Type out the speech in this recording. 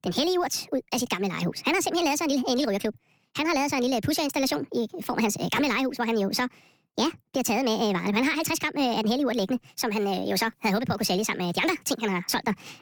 den hellige urt ud af sit gamle legehus. Han har simpelthen lavet sig en lille, en lille rygerklub. Han har lavet sig en lille pusherinstallation i form af hans øh, gamle legehus, hvor han jo så ja, bliver taget med øh, varerne. På. Han har 50 gram øh, af den urt liggende, som han øh, jo så havde håbet på at kunne sælge sammen med de andre ting, han har solgt der, øh,